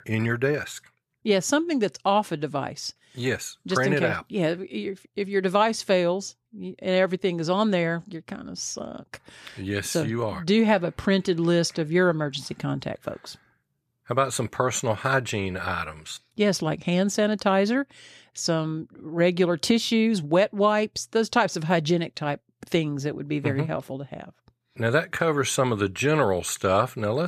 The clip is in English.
in your desk. Yeah, something that's off a device. Yes, just print in case. it out. Yeah, if, if your device fails, and everything is on there you're kind of suck yes so you are do you have a printed list of your emergency contact folks how about some personal hygiene items yes like hand sanitizer some regular tissues wet wipes those types of hygienic type things that would be very mm-hmm. helpful to have now that covers some of the general stuff now